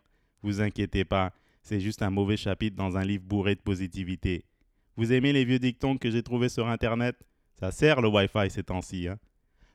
Vous inquiétez pas, c'est juste un mauvais chapitre dans un livre bourré de positivité. Vous aimez les vieux dictons que j'ai trouvés sur internet Ça sert le wifi ces temps-ci. Hein